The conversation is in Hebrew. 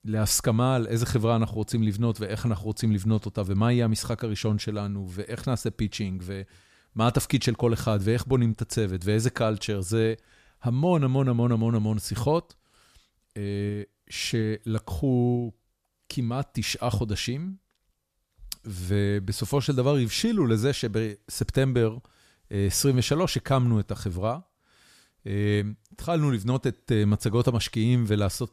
להסכמה על איזה חברה אנחנו רוצים לבנות ואיך אנחנו רוצים לבנות אותה, ומה יהיה המשחק הראשון שלנו, ואיך נעשה פיצ'ינג, ו... מה התפקיד של כל אחד, ואיך בונים את הצוות, ואיזה קלצ'ר, זה המון, המון, המון, המון המון שיחות שלקחו כמעט תשעה חודשים, ובסופו של דבר הבשילו לזה שבספטמבר 23' הקמנו את החברה. התחלנו לבנות את מצגות המשקיעים